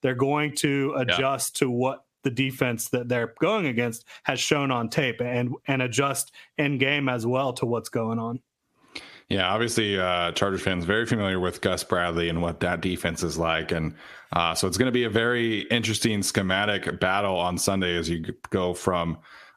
they're going to adjust yeah. to what the defense that they're going against has shown on tape and and adjust in game as well to what's going on yeah obviously uh chargers fans very familiar with gus bradley and what that defense is like and uh, so it's going to be a very interesting schematic battle on Sunday, as you go from